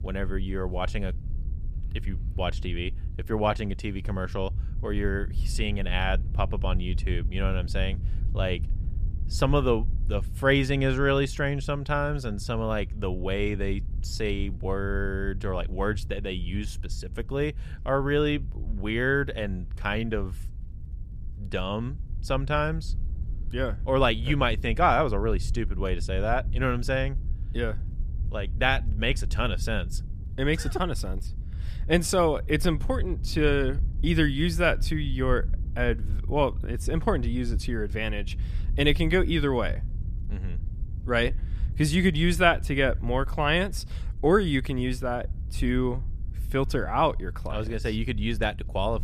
whenever you're watching a, if you watch TV, if you're watching a TV commercial or you're seeing an ad pop up on YouTube, you know what I'm saying? Like, some of the the phrasing is really strange sometimes and some of like the way they say words or like words that they use specifically are really weird and kind of dumb sometimes yeah or like you yeah. might think oh that was a really stupid way to say that you know what i'm saying yeah like that makes a ton of sense it makes a ton of sense and so it's important to either use that to your well it's important to use it to your advantage and it can go either way mm-hmm. right because you could use that to get more clients or you can use that to filter out your clients i was going to say you could use that to